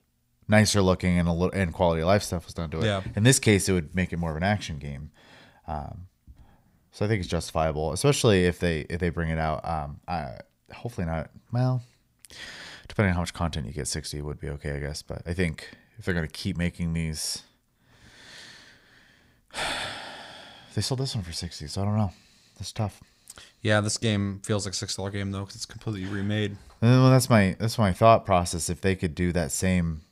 nicer looking and a little and quality of life stuff was done to it. Yeah. In this case, it would make it more of an action game. Um, so I think it's justifiable, especially if they if they bring it out. Um, I, hopefully not. Well, depending on how much content you get, sixty would be okay, I guess. But I think if they're gonna keep making these, they sold this one for sixty. So I don't know. It's tough. Yeah, this game feels like six dollar game though, because it's completely remade. And then, well, that's my that's my thought process. If they could do that same